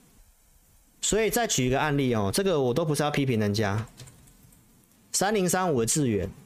？所以再举一个案例哦，这个我都不是要批评人家。三零三五的智远